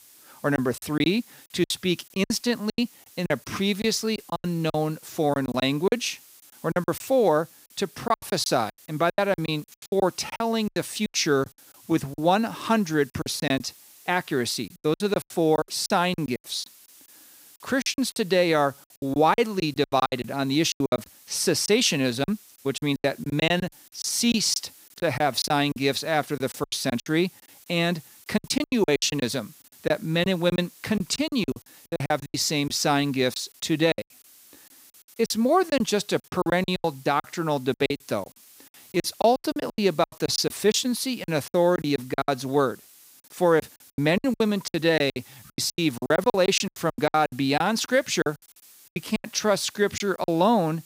or number 3 to speak instantly in a previously unknown foreign language or number 4 to prophesy, and by that I mean foretelling the future with 100% accuracy. Those are the four sign gifts. Christians today are widely divided on the issue of cessationism, which means that men ceased to have sign gifts after the first century, and continuationism, that men and women continue to have these same sign gifts today. It's more than just a perennial doctrinal debate, though. It's ultimately about the sufficiency and authority of God's Word. For if men and women today receive revelation from God beyond Scripture, we can't trust Scripture alone